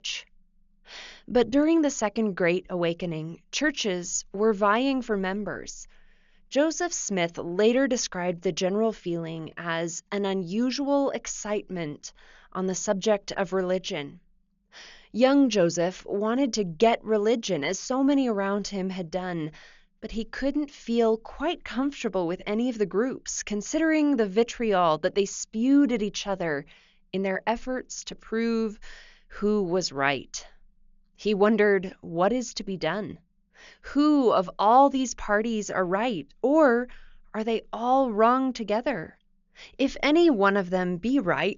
But during the second great awakening, churches were vying for members. Joseph Smith later described the general feeling as an unusual excitement on the subject of religion. Young Joseph wanted to get religion, as so many around him had done, but he couldn't feel quite comfortable with any of the groups, considering the vitriol that they spewed at each other in their efforts to prove who was right. He wondered what is to be done. Who of all these parties are right, or are they all wrong together? If any one of them be